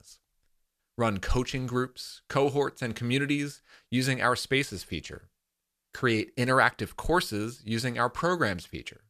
Run coaching groups, cohorts, and communities using our Spaces feature. Create interactive courses using our Programs feature.